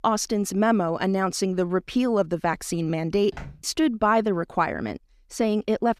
Austin's memo announcing the repeal of the vaccine mandate. Stood by the requirement, saying it